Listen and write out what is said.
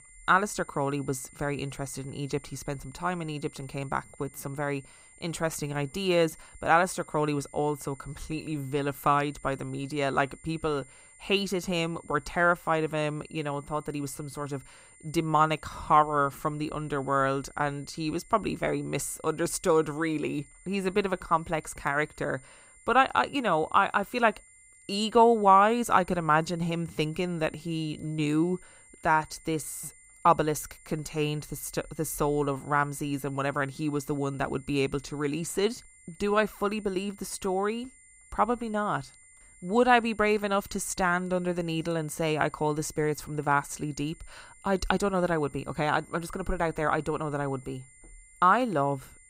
Alistair Crowley was very interested in Egypt. He spent some time in Egypt and came back with some very interesting ideas, but Aleister Crowley was also completely vilified by the media. Like people hated him, were terrified of him, you know, thought that he was some sort of demonic horror from the underworld and he was probably very misunderstood really. He's a bit of a complex character. But I, I you know, I, I feel like ego wise, I could imagine him thinking that he knew that this Obelisk contained the, st- the soul of Ramses and whatever, and he was the one that would be able to release it. Do I fully believe the story? Probably not. Would I be brave enough to stand under the needle and say, "I call the spirits from the vastly deep?" I, I don't know that I would be. Okay, I- I'm just going to put it out there. I don't know that I would be. I love